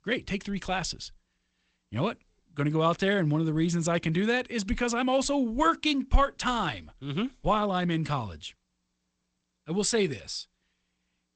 Great, take three classes. You know what? Going to go out there, and one of the reasons I can do that is because I'm also working part time mm-hmm. while I'm in college. I will say this